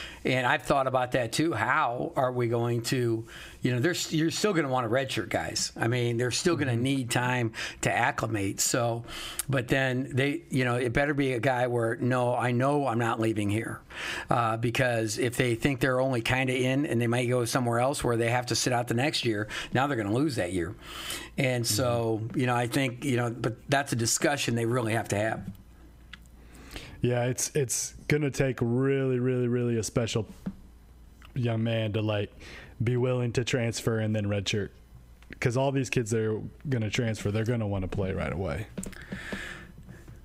and I've thought about that too. How are we going to, you know, there's you're still going to want a redshirt guys. I mean, they're still mm-hmm. going to need time to acclimate. So, but then they, you know, it better be a guy where no, I know I'm not leaving here. Uh, because if they think they're only kind of in, and they might go somewhere else where they have to sit out the next year, now they're going to lose that year. And so, mm-hmm. you know, I think you know, but that's a discussion they really have to have. Yeah, it's it's going to take really, really, really a special young man to like be willing to transfer and then redshirt, because all these kids that are going to transfer; they're going to want to play right away.